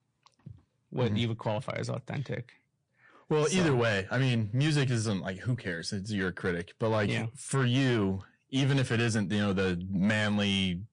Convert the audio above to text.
what mm-hmm. you would qualify as authentic well so. either way i mean music isn't like who cares it's your critic but like yeah. for you even if it isn't you know the manly